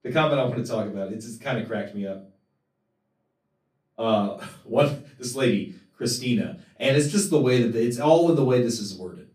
the comment i want to talk about it's just kind of cracked me up uh one this lady christina and it's just the way that the, it's all in the way this is worded